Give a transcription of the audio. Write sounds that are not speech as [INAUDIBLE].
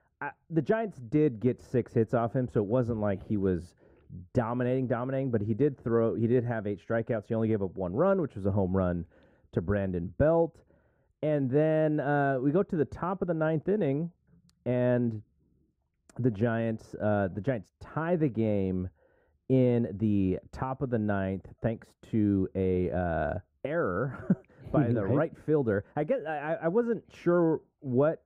I, The Giants did get six hits off him, so it wasn't like he was dominating, dominating. But he did throw. He did have eight strikeouts. He only gave up one run, which was a home run to Brandon Belt. And then uh, we go to the top of the ninth inning, and the Giants, uh, the Giants tie the game. In the top of the ninth, thanks to a uh error [LAUGHS] by the right, right fielder. I get I, I wasn't sure what